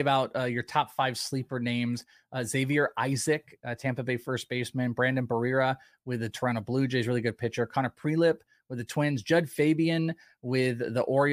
out uh, your top five sleeper names uh, xavier isaac uh, tampa bay first baseman brandon barrera with the toronto blue jays really good pitcher Connor Prelip with the twins judd fabian with the